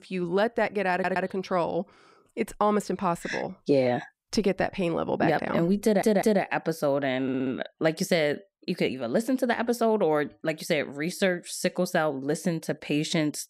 you let that get out of control, it's almost impossible. Yeah, to get that pain level back yep. down. And we did an episode, and like you said. You could even listen to the episode, or like you said, research sickle cell, listen to patients